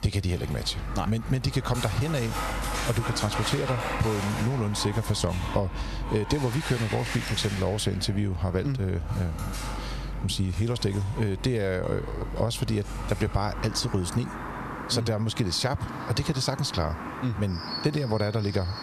det kan de heller ikke matche. Men, men de kan komme dig af, og du kan transportere dig på en nogenlunde sikker façon. Og øh, det, hvor vi kører med vores bil, for eksempel, og også vi jo har valgt mm. øh, øh, skal man sige, helårsdækket, øh, det er øh, også fordi, at der bliver bare altid ryddet sne. Så mm. der er måske lidt sharp, og det kan det sagtens klare. Mm. Men det der, hvor der, er, der ligger